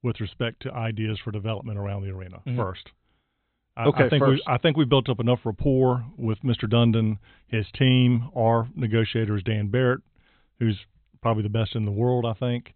with respect to ideas for development around the arena mm-hmm. first. I, okay, I, think first. I think we've built up enough rapport with Mr. Dundon, his team, our negotiator is Dan Barrett, who's probably the best in the world, I think.